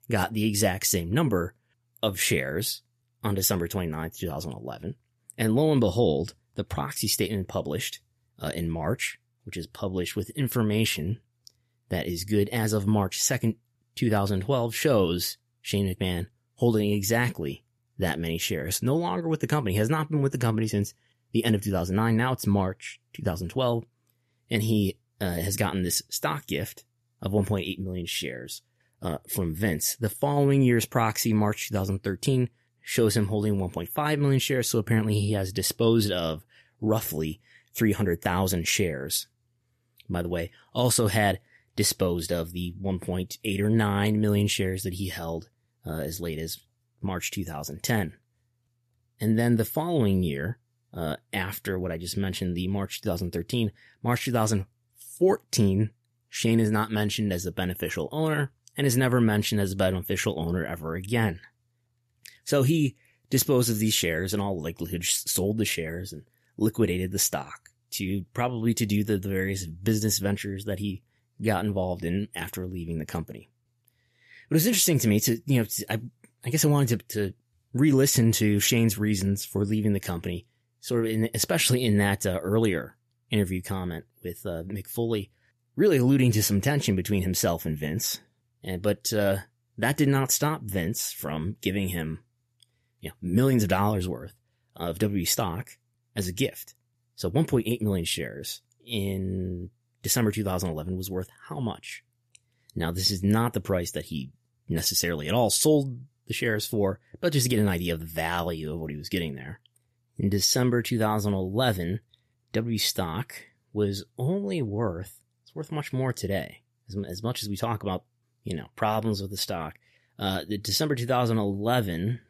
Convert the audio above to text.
got the exact same number of shares on December 29th, 2011. And lo and behold, the proxy statement published, uh, in March, which is published with information that is good as of March 2nd, 2012, shows Shane McMahon holding exactly that many shares. No longer with the company, has not been with the company since the end of 2009. Now it's March 2012, and he uh, has gotten this stock gift of 1.8 million shares uh, from Vince the following year's proxy March 2013 shows him holding 1.5 million shares so apparently he has disposed of roughly three hundred thousand shares by the way also had disposed of the 1.8 or nine million shares that he held uh, as late as March 2010 and then the following year uh, after what I just mentioned the March 2013 March 2000 14 Shane is not mentioned as a beneficial owner and is never mentioned as a beneficial owner ever again so he disposed of these shares and all likelihood sold the shares and liquidated the stock to probably to do the, the various business ventures that he got involved in after leaving the company but it was interesting to me to you know I, I guess I wanted to, to re listen to Shane's reasons for leaving the company sort of in especially in that uh, earlier interview comment with uh, mcfoley really alluding to some tension between himself and vince and but uh, that did not stop vince from giving him you know, millions of dollars worth of w stock as a gift so 1.8 million shares in december 2011 was worth how much now this is not the price that he necessarily at all sold the shares for but just to get an idea of the value of what he was getting there in december 2011 W stock was only worth; it's worth much more today. As, as much as we talk about, you know, problems with the stock, uh, the December two thousand eleven,